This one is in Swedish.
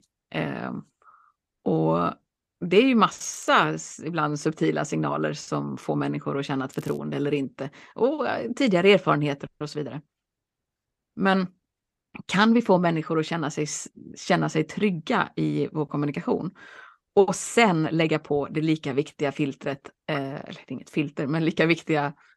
Eh, och... Det är ju massa ibland subtila signaler som får människor att känna ett förtroende eller inte. Och tidigare erfarenheter och så vidare. Men kan vi få människor att känna sig, känna sig trygga i vår kommunikation. Och sen lägga på det lika viktiga filtret. Eller eh, inget filter, men lika viktiga